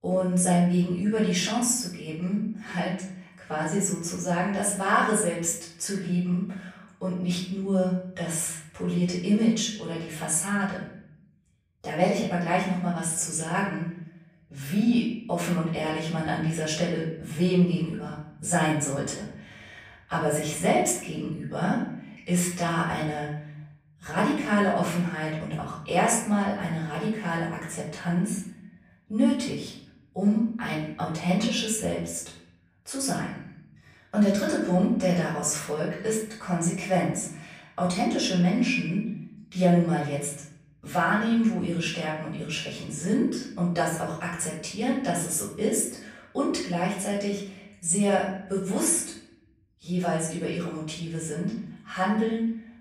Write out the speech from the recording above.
und seinem gegenüber die Chance zu geben, halt quasi sozusagen das wahre selbst zu lieben und nicht nur das polierte Image oder die Fassade. Da werde ich aber gleich noch mal was zu sagen, wie offen und ehrlich man an dieser Stelle wem gegenüber sein sollte, aber sich selbst gegenüber ist da eine radikale Offenheit und auch erstmal eine radikale Akzeptanz nötig, um ein authentisches Selbst zu sein. Und der dritte Punkt, der daraus folgt, ist Konsequenz. Authentische Menschen, die ja nun mal jetzt wahrnehmen, wo ihre Stärken und ihre Schwächen sind und das auch akzeptieren, dass es so ist und gleichzeitig sehr bewusst jeweils über ihre Motive sind, Handeln